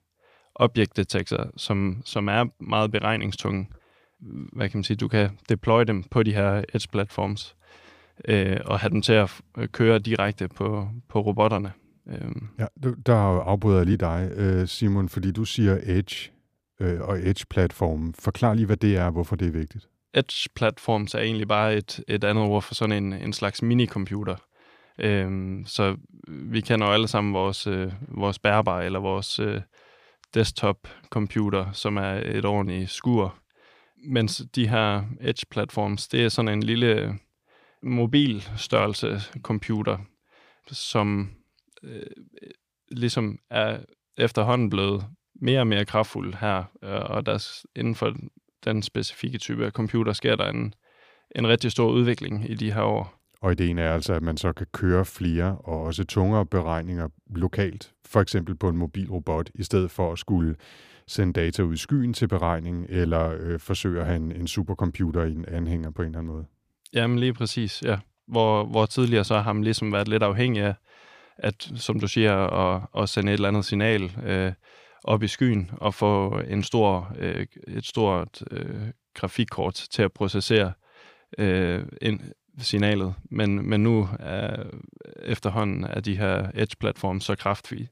objektdetekter, som, som er meget beregningstunge. Hvad kan man sige, du kan deploye dem på de her Edge-platforms, og have dem til at køre direkte på robotterne. Ja, der afbryder jeg lige dig, Simon, fordi du siger Edge og Edge-platformen. Forklar lige, hvad det er, hvorfor det er vigtigt. Edge-platforms er egentlig bare et, et andet ord for sådan en en slags minicomputer. Så vi kender jo alle sammen vores vores bærbare, eller vores desktop-computer, som er et ordentligt skur. Men de her Edge-platforms, det er sådan en lille mobilstørrelse-computer, som øh, ligesom er efterhånden blevet mere og mere kraftfuld her, og der inden for den specifikke type af computer sker der en, en rigtig stor udvikling i de her år. Og ideen er altså, at man så kan køre flere og også tungere beregninger lokalt, for eksempel på en mobilrobot, i stedet for at skulle sende data ud i skyen til beregning, eller øh, forsøge at have en, en supercomputer i en anhænger på en eller anden måde. Jamen lige præcis, ja. Hvor, hvor tidligere så har man ligesom været lidt afhængig af, at som du siger, at, at sende et eller andet signal øh, op i skyen, og få en stor, øh, et stort øh, grafikkort til at processere øh, ind signalet. Men, men nu er efterhånden er de her edge platforme så kraftf-